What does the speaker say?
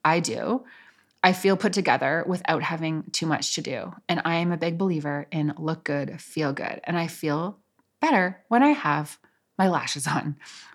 I do. I feel put together without having too much to do. And I am a big believer in look good, feel good. And I feel better when I have my lashes on.